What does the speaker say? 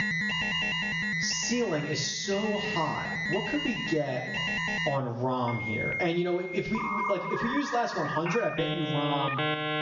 ceiling is so high. What could we get on Rom here? And you know, if we like if we use last 100, I bet you Rom